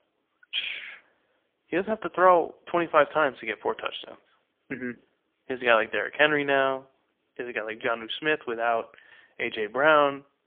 He doesn't have to throw 25 times to get four touchdowns. He has a guy like Derrick Henry now. He has a guy like John New Smith without A.J. Brown.